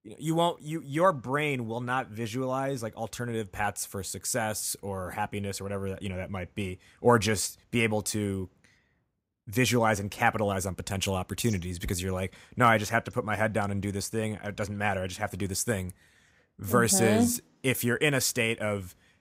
know, you won't you your brain will not visualize like alternative paths for success or happiness or whatever that, you know that might be or just be able to visualize and capitalize on potential opportunities because you're like no i just have to put my head down and do this thing it doesn't matter i just have to do this thing versus okay. if you're in a state of